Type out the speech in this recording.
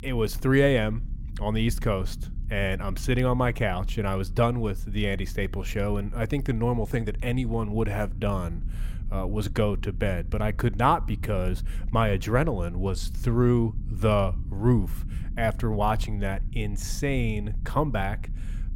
uh, it was 3 a.m. on the East Coast and i'm sitting on my couch and i was done with the andy staple show and i think the normal thing that anyone would have done uh, was go to bed but i could not because my adrenaline was through the roof after watching that insane comeback